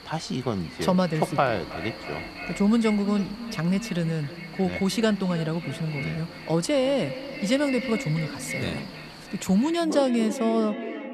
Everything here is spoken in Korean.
다시 이건 이제 촉발 되겠죠. 그러니까 조문 전국은 장례 치르는 고고 네. 그 시간 동안이라고 보시는 거군요 네. 어제 이재명 대표가 조문을 갔어요. 네. 근데 조문 현장에서